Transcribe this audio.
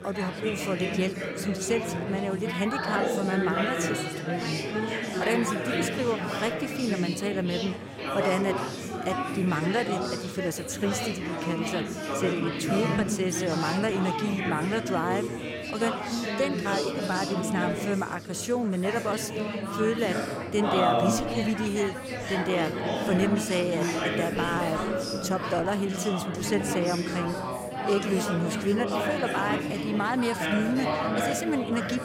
og du har brug for lidt hjælp, som de selv siger, Man er jo lidt handicappet, for man mangler testosteronen. Og der kan man sige, at de beskriver rigtig fint, når man taler med dem, hvordan at at de mangler det, at de føler sig triste. De kan kalde sig selv lidt tudeprinsesse og mangler energi, mangler drive. Og i den grad, ikke bare det, vi snakker om før med aggression, men netop også føle, at den der risikovillighed, den der fornemmelse af, at, at der bare er top dollar hele tiden, som du selv sagde omkring æggeløsning hos kvinder, de føler bare, at, at de er meget mere flyvende. Altså, det er simpelthen en